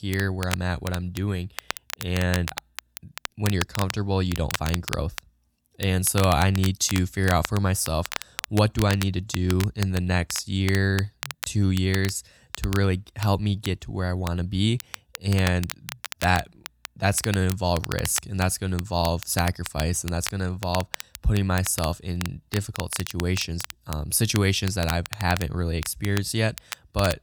where I'm at, what I'm doing. And when you're comfortable, you don't find growth. And so I need to figure out for myself what do I need to do in the next year, two years to really help me get to where I want to be? And that. That's going to involve risk and that's going to involve sacrifice and that's going to involve putting myself in difficult situations, um, situations that I haven't really experienced yet. But